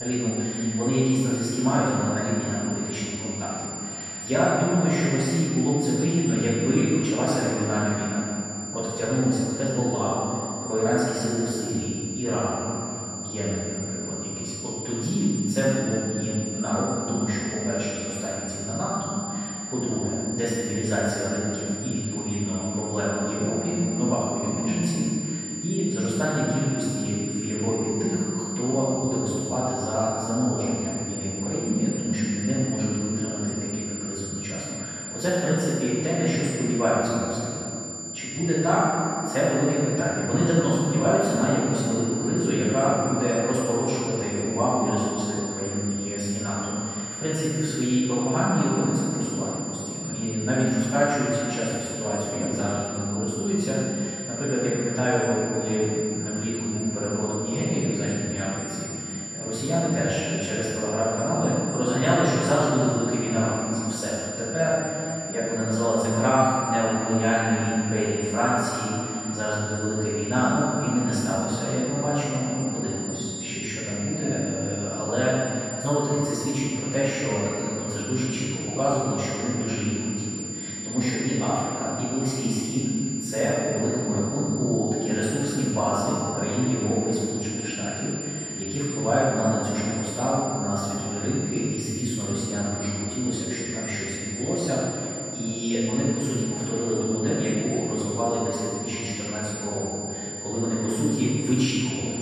ну вони якісь там зв'язки мають, але на рівні там політичних контактів. Я думаю, що Росії було б це вигідно, якби почалася регіональна війна. От втягнулися б Хезболла... Про іранські сили в Сирії, Іран, Ємен, наприклад, якісь. От тоді це було б їм на руку, тому що, по-перше, зростання цін на нафту, по-друге, дестабілізація ринків і, відповідно, проблеми в Європі, нова хвиля біженців, і зростання кількості в Європі тих, хто буде виступати за замороження війни в Україні, тому що вони не можуть витримати декілька криз одночасно. Оце, в принципі, те, на що сподіваються в Москві. Чи буде так? Це велике питання. Вони давно сподіваються на якусь велику кризу, яка буде розпорошувати увагу і ресурси країн ЄС і НАТО. В принципі, в своїй пропаганді вони це просувають постійно і навіть розкачують часто ситуацію, як зараз вони користуються. Наприклад, я пам'ятаю, коли влітку був переворот в Нігерії в Західній Африці. Росіяни теж через телеграм-канали розганяли, що зараз буде велика війна в Африці. Все то тепер, як вони назвали це крах неоколоніальної імперії Франції. Зараз буде велика війна. Ну, війни не сталося, як ми бачимо. Ну, подивимось, що там буде. Але знову таки це свідчить про те, що ну, це ж дуже чітко показувало, що вони б дуже її хотіли, тому що і Африка, і Близький Схід це по великому рахунку такі ресурсні бази країн Європи і Сполучених Штатів, які впливають на ланцюжки поставок на світові ринки. І звісно, росіянам дуже хотілося б, щоб там щось відбулося. І вони по суті повторили ту модель, яку розвивали після 2014 року, коли вони по суті вичікували,